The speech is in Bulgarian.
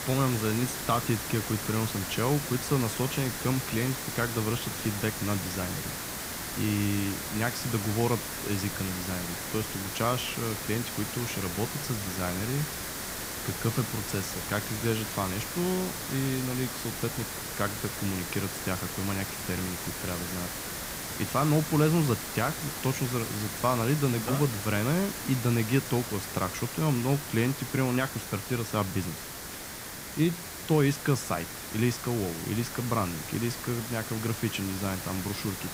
за едни статии, такива, които примерно съм чел, които са насочени към клиентите как да връщат фидбек на дизайнерите. И някакси да говорят езика на дизайнерите. Тоест обучаваш клиенти, които ще работят с дизайнери, какъв е процеса, как изглежда това нещо и нали, съответно как да комуникират с тях, ако има някакви термини, които трябва да знаят. И това е много полезно за тях, точно за, за това, нали, да не да. губят време и да не ги е толкова страх, защото има много клиенти, примерно някой стартира сега бизнес. И той иска сайт, или иска лого, или иска брандинг, или иска някакъв графичен дизайн, там брошурки и